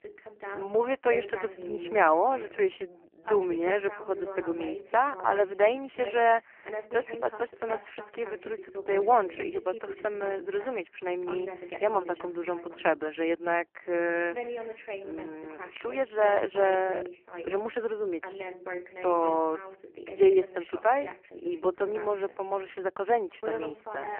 mówię to jeszcze dosyć nieśmiało, że czuję się dumnie, że pochodzę z tego miejsca, ale wydaje mi się, że to jest chyba coś, co nas wszystkie wytrójkę tutaj łączy i chyba to chcemy zrozumieć. Przynajmniej ja mam taką dużą potrzebę, że jednak... Yy, czuję, że, że, że muszę zrozumieć to, gdzie jestem tutaj i bo to mimo, że pomoże się zakorzenić w to miejsce,